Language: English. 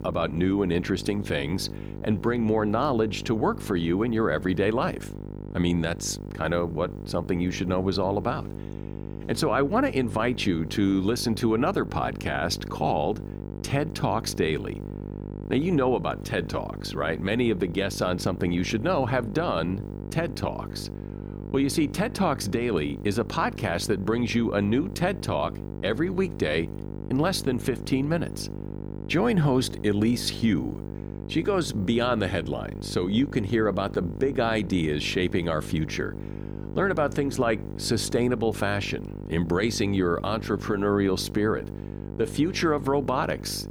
about new and interesting things and bring more knowledge to work for you in your everyday life. I mean, that's kind of what Something You Should Know is all about. And so I want to invite you to listen to another podcast called TED Talks Daily. Now, you know about TED Talks, right? Many of the guests on Something You Should Know have done TED Talks. Well, you see, TED Talks Daily is a podcast that brings you a new TED Talk every weekday in less than 15 minutes. Join host Elise Hugh. She goes beyond the headlines so you can hear about the big ideas shaping our future. Learn about things like sustainable fashion, embracing your entrepreneurial spirit, the future of robotics,